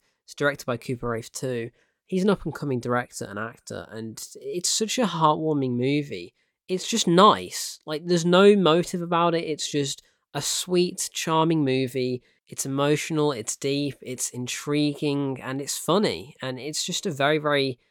directed by Cooper Rafe, too. He's an up and coming director and actor. And it's such a heartwarming movie. It's just nice. Like, there's no motive about it. It's just a sweet, charming movie. It's emotional, it's deep, it's intriguing, and it's funny, and it's just a very, very,